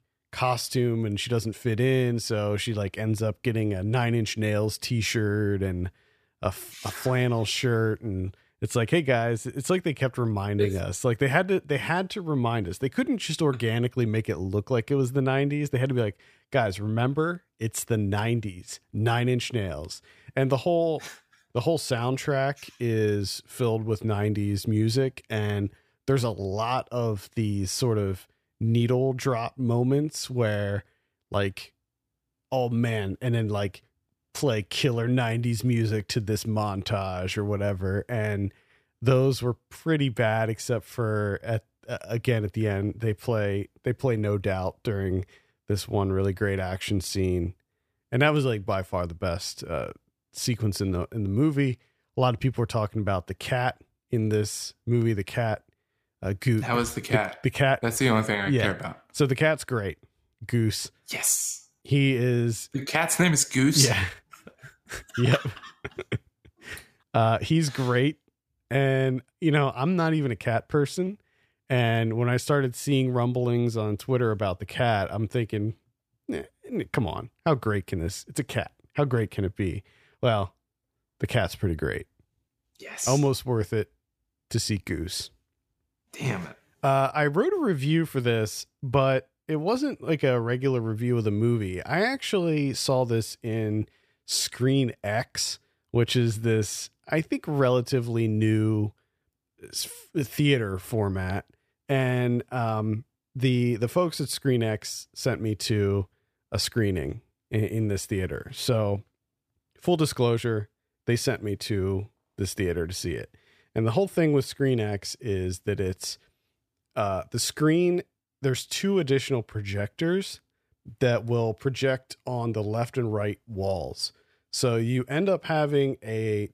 costume and she doesn't fit in so she like ends up getting a nine inch nails t-shirt and a, a flannel shirt and it's like, hey guys, it's like they kept reminding us. Like they had to, they had to remind us. They couldn't just organically make it look like it was the 90s. They had to be like, guys, remember, it's the 90s, nine inch nails. And the whole, the whole soundtrack is filled with 90s music. And there's a lot of these sort of needle drop moments where, like, oh man. And then, like, Play killer '90s music to this montage or whatever, and those were pretty bad. Except for at uh, again at the end, they play they play no doubt during this one really great action scene, and that was like by far the best uh, sequence in the in the movie. A lot of people were talking about the cat in this movie. The cat uh, goose. How is the cat? The, the cat. That's the only thing I yeah. care about. So the cat's great. Goose. Yes, he is. The cat's name is Goose. Yeah. yeah, uh, he's great, and you know I'm not even a cat person. And when I started seeing rumblings on Twitter about the cat, I'm thinking, nah, "Come on, how great can this? It's a cat. How great can it be?" Well, the cat's pretty great. Yes, almost worth it to see Goose. Damn it! uh I wrote a review for this, but it wasn't like a regular review of the movie. I actually saw this in. Screen X, which is this, I think relatively new theater format, and um, the the folks at Screen X sent me to a screening in, in this theater. So full disclosure, they sent me to this theater to see it. And the whole thing with Screen X is that it's uh, the screen there's two additional projectors that will project on the left and right walls. So you end up having a